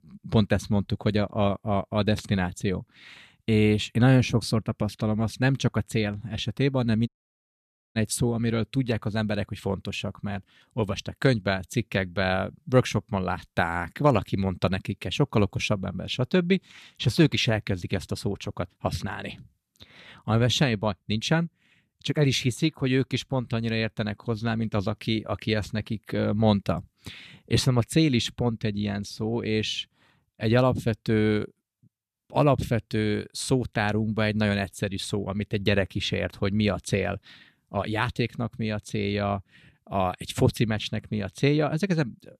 pont ezt mondtuk, hogy a, a, a, a destináció és én nagyon sokszor tapasztalom azt, nem csak a cél esetében, hanem mindenkor egy szó, amiről tudják az emberek, hogy fontosak, mert olvasták könyvbe, cikkekbe, workshopban látták, valaki mondta nekik, sokkal okosabb ember, stb., és ezt ők is elkezdik ezt a szócsokat használni. Amivel semmi baj nincsen, csak el is hiszik, hogy ők is pont annyira értenek hozzá, mint az, aki, aki ezt nekik mondta. És szerintem szóval a cél is pont egy ilyen szó, és egy alapvető alapvető szótárunkban egy nagyon egyszerű szó, amit egy gyerek is ért, hogy mi a cél. A játéknak mi a célja, a, egy foci mi a célja, ezek ezen,